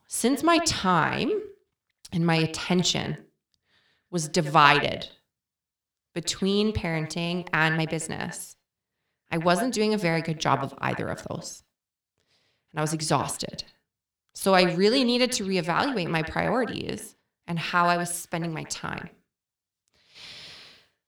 since my time and my attention was divided between parenting and my business, I wasn't doing a very good job of either of those. And I was exhausted. So I really needed to reevaluate my priorities and how I was spending my time.